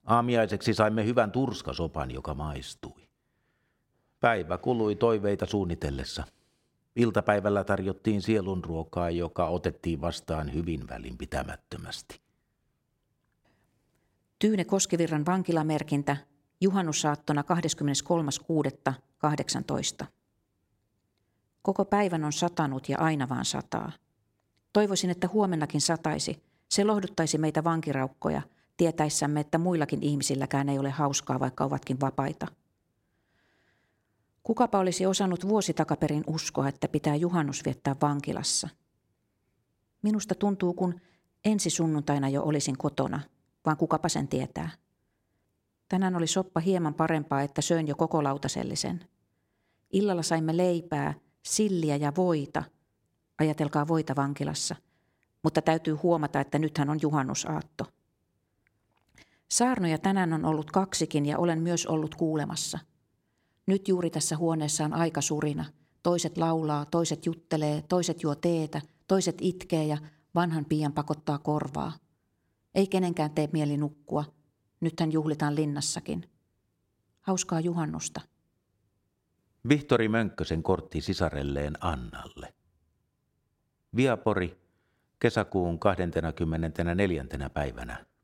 Aamiaiseksi saimme hyvän turskasopan, joka maistui. Päivä kului toiveita suunnitellessa. Iltapäivällä tarjottiin ruokaa, joka otettiin vastaan hyvin välinpitämättömästi. Tyyne Koskivirran vankilamerkintä juhannussaattona 23.6., 18. Koko päivän on satanut ja aina vaan sataa. Toivoisin, että huomennakin sataisi. Se lohduttaisi meitä vankiraukkoja, tietäessämme, että muillakin ihmisilläkään ei ole hauskaa, vaikka ovatkin vapaita. Kukapa olisi osannut vuosi takaperin uskoa, että pitää juhannus viettää vankilassa. Minusta tuntuu, kun ensi sunnuntaina jo olisin kotona, vaan kukapa sen tietää. Tänään oli soppa hieman parempaa, että söin jo koko lautasellisen. Illalla saimme leipää, silliä ja voita. Ajatelkaa voita vankilassa. Mutta täytyy huomata, että nythän on juhannusaatto. Saarnoja tänään on ollut kaksikin ja olen myös ollut kuulemassa. Nyt juuri tässä huoneessa on aika surina. Toiset laulaa, toiset juttelee, toiset juo teetä, toiset itkee ja vanhan pian pakottaa korvaa. Ei kenenkään tee mieli nukkua, nyt hän juhlitaan linnassakin. Hauskaa juhannusta. Vihtori Mönkkösen kortti sisarelleen Annalle. Viapori, kesäkuun 24. päivänä